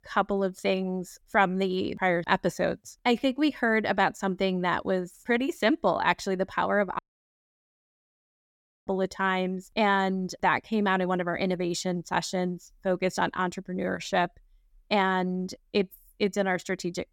couple of things from the prior episodes. I think we heard about something that was pretty simple, actually, the power of couple of times. And that came out in one of our innovation sessions focused on entrepreneurship. And it's it's in our strategic